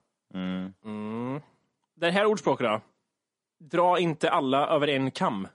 Mm. Mm. Det här ordspråket då? Dra inte alla över en kam.